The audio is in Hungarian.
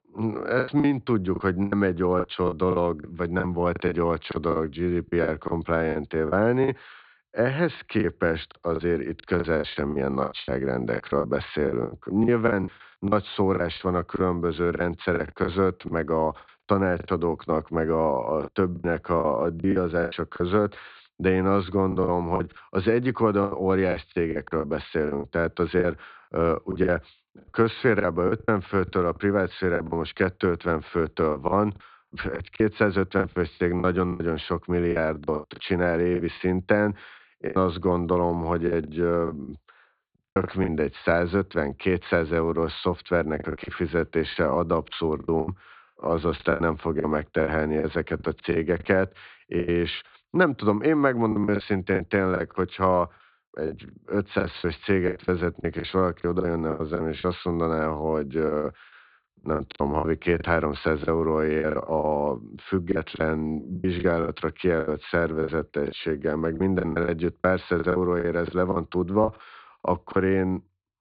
Ezt mind tudjuk, hogy nem egy olcsó dolog, vagy nem volt egy olcsó dolog GDPR compliant válni. Ehhez képest azért itt közel sem ilyen nagyságrendekről beszélünk. Nyilván nagy szórás van a különböző rendszerek között, meg a tanácsadóknak, meg a, a többinek a, a díjazása között, de én azt gondolom, hogy az egyik oldalon óriás cégekről beszélünk. Tehát azért ugye a közférában 50 főtől, a privátszférában most 250 főtől van. Egy 250 fős cég nagyon-nagyon sok milliárdot csinál évi szinten. Én azt gondolom, hogy egy tök mindegy 150-200 eurós szoftvernek a kifizetése ad abszurdum, az aztán nem fogja megterhelni ezeket a cégeket. És nem tudom, én megmondom őszintén tényleg, hogyha egy 500 ös céget vezetnék, és valaki oda jönne hozzám, és azt mondaná, hogy nem tudom, havi 2-300 euróért a független vizsgálatra kijelölt szervezettséggel, meg mindennel együtt pár száz euróért ez le van tudva, akkor én,